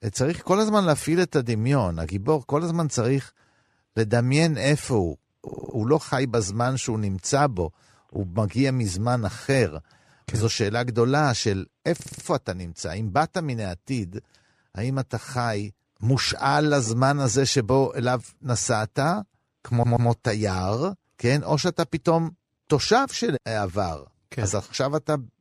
כל הזמן להפעיל את הדמיון. הגיבור כל הזמן צריך לדמיין איפה הוא. הוא לא חי בזמן שהוא נמצא בו, הוא מגיע מזמן אחר. כן. זו שאלה גדולה של איפה אתה נמצא. אם באת מן העתיד, האם אתה חי, מושאל לזמן הזה שבו אליו נסעת, כמו תייר, כן? או שאתה פתאום תושב של העבר. כן. אז עכשיו אתה